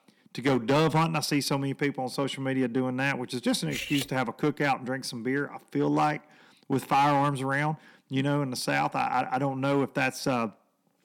to go dove hunting, I see so many people on social media doing that, which is just an excuse to have a cookout and drink some beer. I feel like with firearms around, you know, in the South, I I don't know if that's uh,